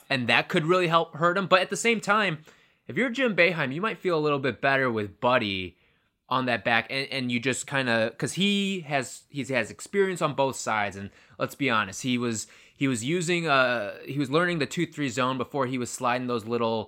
And that could really help hurt him. But at the same time, if you're Jim Bayheim, you might feel a little bit better with Buddy on that back. And, and you just kinda because he has he's, he has experience on both sides. And let's be honest, he was he was using uh he was learning the 2 3 zone before he was sliding those little